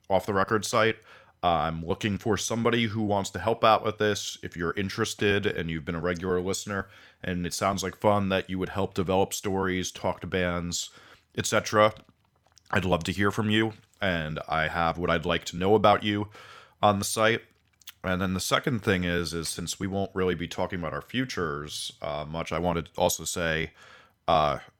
off the record site uh, i'm looking for somebody who wants to help out with this if you're interested and you've been a regular listener and it sounds like fun that you would help develop stories talk to bands etc i'd love to hear from you and i have what i'd like to know about you on the site and then the second thing is is since we won't really be talking about our futures uh, much i wanted to also say uh, i